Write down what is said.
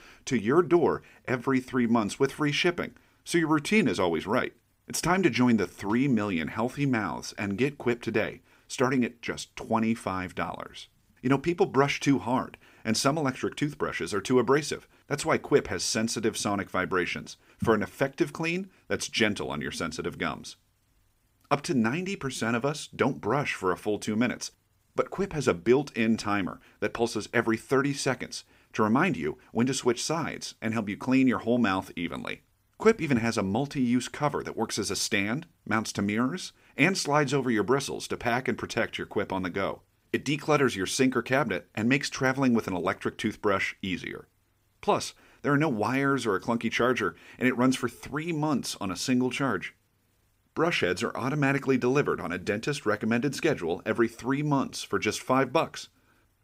to your door every three months with free shipping, so your routine is always right. It's time to join the 3 million healthy mouths and get Quip today, starting at just $25. You know, people brush too hard, and some electric toothbrushes are too abrasive. That's why Quip has sensitive sonic vibrations for an effective clean that's gentle on your sensitive gums. Up to 90% of us don't brush for a full two minutes. But Quip has a built in timer that pulses every 30 seconds to remind you when to switch sides and help you clean your whole mouth evenly. Quip even has a multi use cover that works as a stand, mounts to mirrors, and slides over your bristles to pack and protect your Quip on the go. It declutters your sink or cabinet and makes traveling with an electric toothbrush easier. Plus, there are no wires or a clunky charger, and it runs for three months on a single charge. Brush heads are automatically delivered on a dentist recommended schedule every three months for just five bucks.